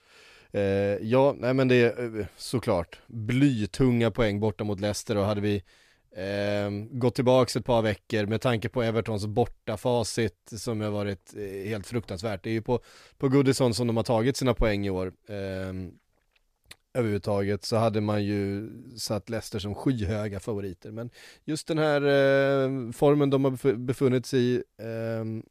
Eh, ja, nej men det är såklart blytunga poäng borta mot Leicester och hade vi eh, gått tillbaka ett par veckor med tanke på Evertons bortafacit som har varit helt fruktansvärt. Det är ju på, på Goodison som de har tagit sina poäng i år. Eh, överhuvudtaget så hade man ju satt Leicester som skyhöga favoriter. Men just den här eh, formen de har befunnit sig i, eh,